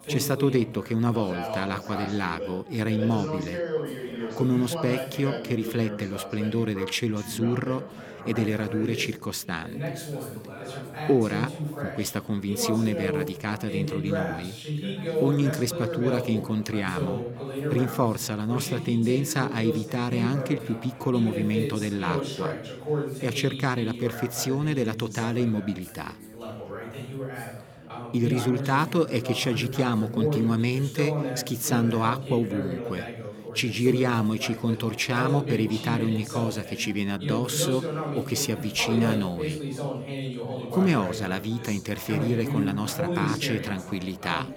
C'è stato detto che una volta l'acqua del lago era immobile, come uno specchio che riflette lo splendore del cielo azzurro e delle radure circostanti. Ora, con questa convinzione ben radicata dentro di noi, ogni increspatura che incontriamo rinforza la nostra tendenza a evitare anche il più piccolo movimento dell'acqua e a cercare la perfezione della totale immobilità. Il risultato è che ci agitiamo continuamente schizzando acqua ovunque, ci giriamo e ci contorciamo per evitare ogni cosa che ci viene addosso o che si avvicina a noi. Come osa la vita interferire con la nostra pace e tranquillità?